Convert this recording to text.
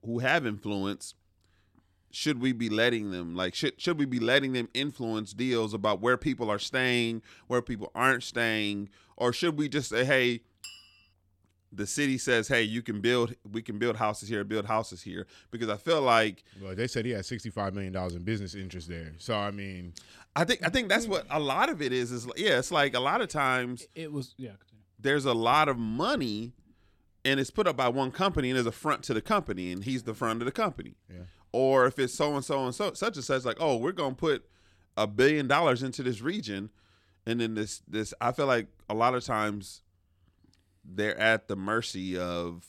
who have influence should we be letting them like should, should we be letting them influence deals about where people are staying where people aren't staying or should we just say hey The city says, "Hey, you can build. We can build houses here. Build houses here." Because I feel like, well, they said he had sixty-five million dollars in business interest there. So I mean, I think I think that's what a lot of it is. Is yeah, it's like a lot of times it it was. Yeah, there's a lot of money, and it's put up by one company, and there's a front to the company, and he's the front of the company. Or if it's so and so and so such and such, like, oh, we're gonna put a billion dollars into this region, and then this this I feel like a lot of times. They're at the mercy of uh,